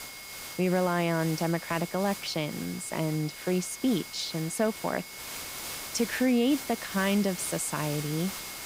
We rely on democratic elections and free speech and so forth to create the kind of society